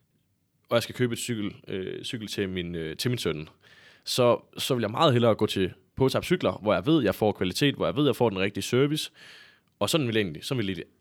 og jeg skal købe et cykel, øh, cykel til, min, øh, min søn, så, så, vil jeg meget hellere gå til Potap cykler, hvor jeg ved, at jeg får kvalitet, hvor jeg ved, at jeg får den rigtige service. Og sådan vil, egentlig, det